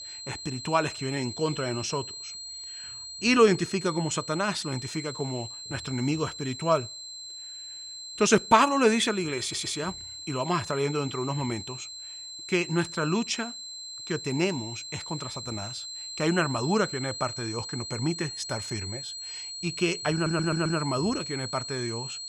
espirituales que vienen en contra de nosotros. Y lo identifica como Satanás, lo identifica como nuestro enemigo espiritual. Entonces Pablo le dice a la iglesia y lo vamos a estar leyendo dentro de unos momentos que nuestra lucha que tenemos es contra Satanás, que hay una armadura que viene de parte de Dios que nos permite estar firmes y que hay una armadura que viene de parte de Dios